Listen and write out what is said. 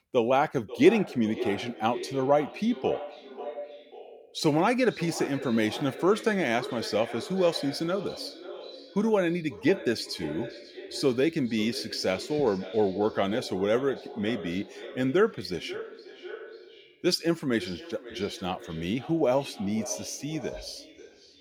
the lack of getting communication out to the right people. So when I get a piece of information, the first thing I ask myself is who else needs to know this? Who do I need to get this to? So, they can be successful or, or work on this or whatever it may be in their position. This information is ju- just not for me. Who else needs to see this?